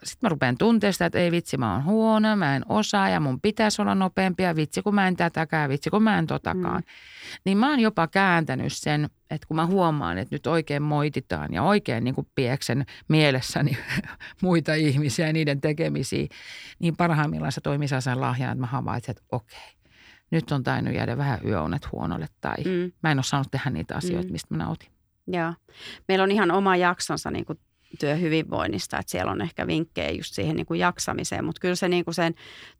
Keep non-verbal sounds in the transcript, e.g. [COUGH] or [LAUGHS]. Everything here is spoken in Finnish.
sitten mä rupean tunteesta, että ei vitsi, mä oon huono, mä en osaa ja mun pitäisi olla nopeampi. Ja vitsi, kun mä en tätäkään, vitsi, kun mä en totakaan. Mm. Niin mä oon jopa kääntänyt sen, että kun mä huomaan, että nyt oikein moititaan ja oikein niin kuin pieksen mielessäni [LAUGHS] muita ihmisiä ja niiden tekemisiä. Niin parhaimmillaan se toimisaan sen lahja, että mä havaitsen, että okei nyt on tainnut jäädä vähän yöunet huonolle tai mm. mä en ole saanut tehdä niitä asioita, mm. mistä mä nautin. Joo. Meillä on ihan oma jaksonsa niin työhyvinvoinnista, että siellä on ehkä vinkkejä just siihen niinku, jaksamiseen, mutta kyllä se niin